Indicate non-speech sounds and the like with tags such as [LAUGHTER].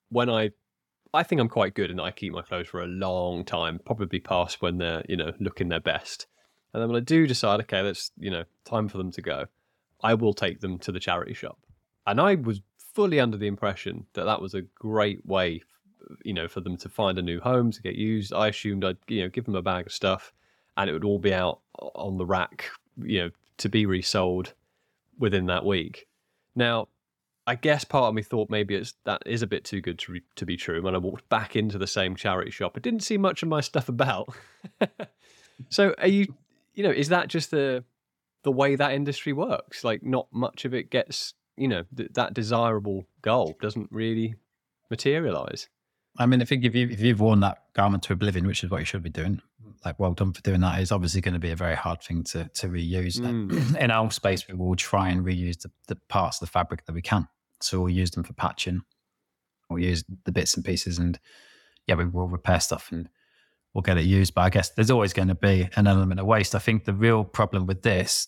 when I, I think I'm quite good and I keep my clothes for a long time, probably past when they're, you know, looking their best. And then, when I do decide, okay, that's, you know, time for them to go, I will take them to the charity shop. And I was fully under the impression that that was a great way, f- you know, for them to find a new home to get used. I assumed I'd, you know, give them a bag of stuff and it would all be out on the rack, you know, to be resold within that week. Now, I guess part of me thought maybe it's that is a bit too good to, re- to be true. When I walked back into the same charity shop, I didn't see much of my stuff about. [LAUGHS] so, are you. You know, is that just the the way that industry works? Like, not much of it gets, you know, th- that desirable goal doesn't really materialize. I mean, I think if, you, if you've worn that garment to oblivion, which is what you should be doing, like, well done for doing that, is obviously going to be a very hard thing to to reuse. Mm. In our space, we will try and reuse the, the parts of the fabric that we can. So we'll use them for patching. We'll use the bits and pieces, and yeah, we will repair stuff and. We'll get it used but i guess there's always going to be an element of waste i think the real problem with this